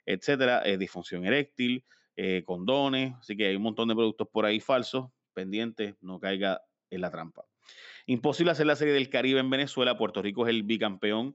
etc. Eh, disfunción eréctil, eh, condones. Así que hay un montón de productos por ahí falsos, pendientes, no caiga en la trampa. Imposible hacer la serie del Caribe en Venezuela. Puerto Rico es el bicampeón